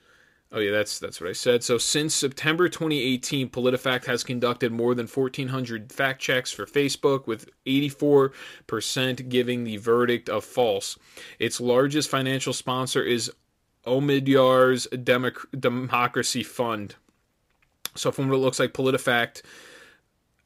oh yeah that's that's what I said so since September 2018 Politifact has conducted more than 1400 fact checks for Facebook with 84 percent giving the verdict of false its largest financial sponsor is Omidyar's Democ- Democracy Fund. So from what it looks like, Politifact.